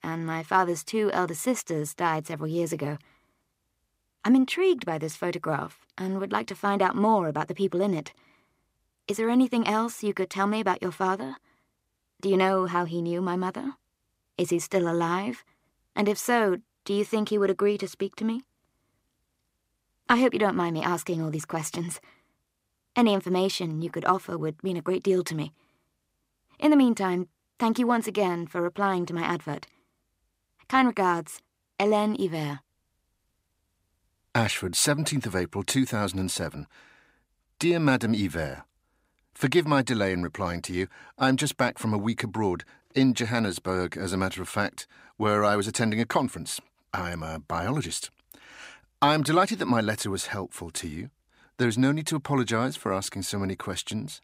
and my father's two elder sisters died several years ago. I'm intrigued by this photograph, and would like to find out more about the people in it. Is there anything else you could tell me about your father? Do you know how he knew my mother? Is he still alive? And if so, do you think he would agree to speak to me? I hope you don't mind me asking all these questions. Any information you could offer would mean a great deal to me. In the meantime, thank you once again for replying to my advert. Kind regards, Hélène Hivert. Ashford, 17th of April, 2007. Dear Madame Hivert, Forgive my delay in replying to you. I'm just back from a week abroad, in Johannesburg, as a matter of fact, where I was attending a conference. I am a biologist. I am delighted that my letter was helpful to you. There is no need to apologize for asking so many questions.